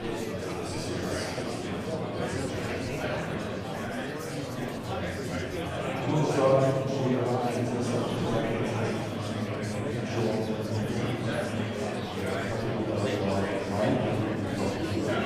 Also, das ist so das, wie ich an die ganze Geschichte drangehe. Ähm, ich muss auch sagen, Gujarati Blazer. ich sage ja, was eigentlich nicht mein, mein Musikgenre, mit dem ich was anfangen kann. Äh, ich hatte mir aber ja meine persönlichen